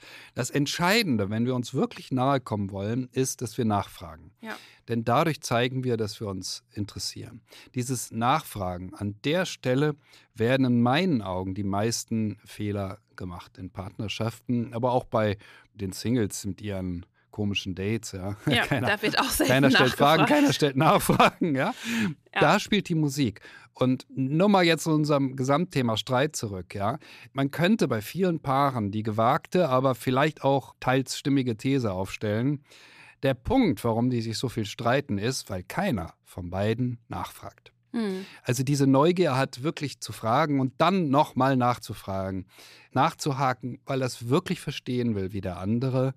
Das Entscheidende, wenn wir uns wirklich nahe kommen wollen, ist, dass wir nachfragen. Ja. Denn dadurch zeigen wir, dass wir uns interessieren. Dieses Nachfragen an der Stelle werden in meinen Augen die meisten Fehler gemacht in Partnerschaften, aber auch bei den Singles mit ihren. Komischen Dates, ja. ja keiner da wird auch keiner stellt Fragen, keiner stellt Nachfragen, ja. ja. Da spielt die Musik. Und nur mal jetzt zu unserem Gesamtthema Streit zurück, ja. Man könnte bei vielen Paaren die gewagte, aber vielleicht auch teils stimmige These aufstellen. Der Punkt, warum die sich so viel streiten, ist, weil keiner von beiden nachfragt. Hm. Also diese Neugier hat wirklich zu fragen und dann nochmal nachzufragen, nachzuhaken, weil das wirklich verstehen will, wie der andere.